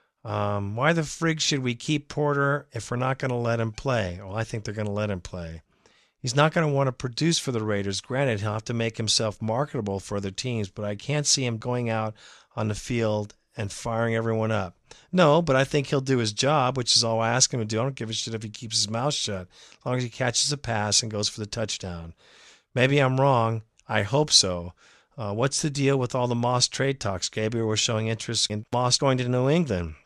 Um, why the frig should we keep Porter if we're not going to let him play? Well, I think they're going to let him play. He's not going to want to produce for the Raiders. Granted, he'll have to make himself marketable for other teams, but I can't see him going out on the field and firing everyone up. No, but I think he'll do his job, which is all I ask him to do. I don't give a shit if he keeps his mouth shut, as long as he catches a pass and goes for the touchdown. Maybe I'm wrong. I hope so. Uh, what's the deal with all the Moss trade talks? Gabriel was showing interest in Moss going to New England.